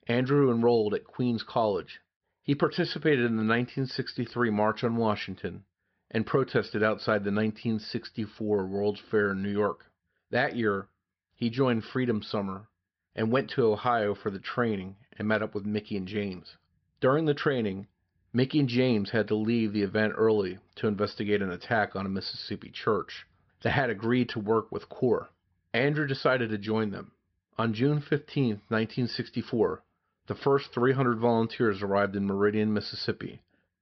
Andrew enrolled at Queens College. He participated in the 1963 March on Washington and protested outside the 1964 World's Fair in New York. That year he joined Freedom Summer and went to Ohio for the training and met up with Mickey and James. During the training, Mickey and James had to leave the event early to investigate an attack on a Mississippi church that had agreed to work with CORE. Andrew decided to join them. On June 15, 1964, the first 300 volunteers arrived in Meridian, Mississippi,